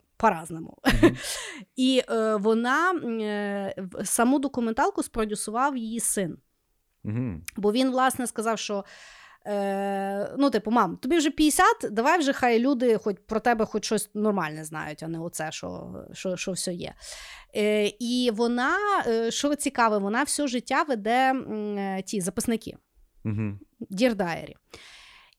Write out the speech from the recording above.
по-разному. І вона саму документалку спродюсував її син. Mm-hmm. Бо він власне сказав, що е, ну, типу: мам, тобі вже 50, давай вже хай люди хоч про тебе хоч щось нормальне знають, а не оце, що, що, що все є. Е, і вона е, що цікаве, вона все життя веде е, ті записники Деріері.